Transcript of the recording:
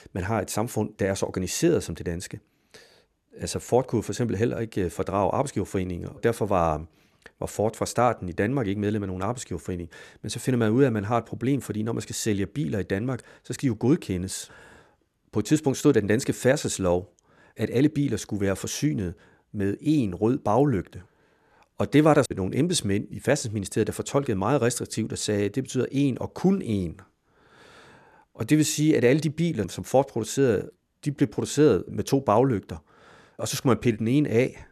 man har et samfund, der er så organiseret som det danske? Altså Ford kunne for eksempel heller ikke fordrage arbejdsgiverforeninger, og derfor var, var Ford fra starten i Danmark ikke medlem af nogen arbejdsgiverforening. Men så finder man ud af, at man har et problem, fordi når man skal sælge biler i Danmark, så skal de jo godkendes. På et tidspunkt stod det, den danske færdselslov, at alle biler skulle være forsynet med en rød baglygte. Og det var der nogle embedsmænd i færdselsministeriet, der fortolkede meget restriktivt og sagde, at det betyder en og kun en og det vil sige, at alle de biler, som Ford producerede, de blev produceret med to baglygter. Og så skulle man pille den ene af,